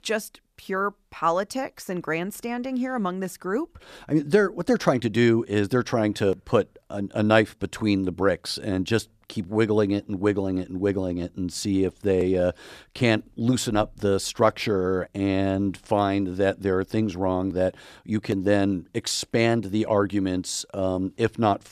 just pure politics and grandstanding here among this group i mean they're what they're trying to do is they're trying to put a, a knife between the bricks and just Keep wiggling it and wiggling it and wiggling it and see if they uh, can't loosen up the structure and find that there are things wrong. That you can then expand the arguments, um, if not